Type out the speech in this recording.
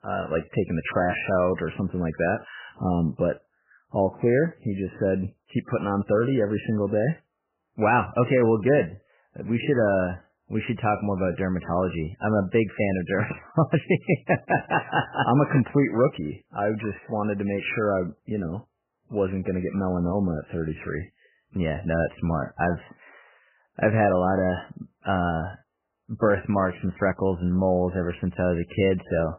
uh, like taking the trash out or something like that. Um, but all clear. He just said, "Keep putting on thirty every single day." Wow. Okay. Well, good. We should uh we should talk more about dermatology. I'm a big fan of dermatology. I'm a complete rookie. I just wanted to make sure I, you know, wasn't going to get melanoma at 33. Yeah. No, that's smart. I've, I've had a lot of uh, birthmarks and freckles and moles ever since I was a kid. So